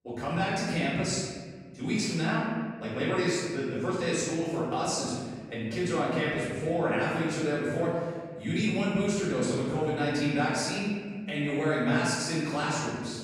will come back to campus two weeks from now. Like Labor Day is the, the first day of school for us is, and kids are on campus before and athletes are there before. You need one booster dose of a COVID-19 vaccine, and you're wearing masks in classrooms.